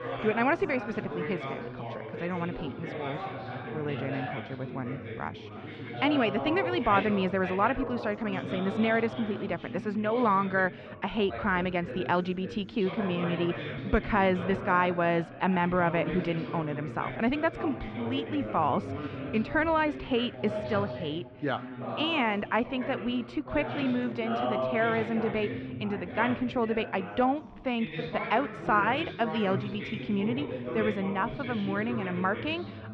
do it. And I want to say very specifically his family culture because I don't want to paint his whole religion and culture with one brush. Anyway, the thing that really bothered me is there was a lot of people who started coming out and saying this narrative is completely different. This is no longer a hate crime against the LGBTQ community because this guy was a member of it who didn't own it himself. And I think that's completely false. Internalized hate is still hate. Yeah. And I think that we too quickly moved into the terrorism debate, into the gun control debate. I don't think that outside of the LGBT community, there was enough of a mourning and a marking